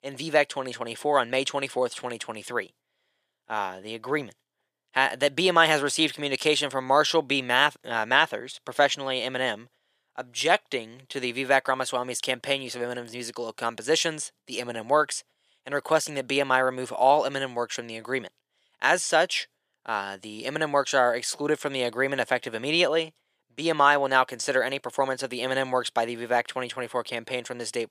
in VVAC 2024 on May 24th, 2023. Uh, the agreement ha- that BMI has received communication from Marshall B. Math- uh, Mathers, professionally Eminem. Objecting to the Vivek Ramaswamy's campaign use of Eminem's musical compositions, the Eminem works, and requesting that BMI remove all Eminem works from the agreement, as such, uh, the Eminem works are excluded from the agreement effective immediately. BMI will now consider any performance of the Eminem works by the Vivek Twenty Twenty Four campaign from this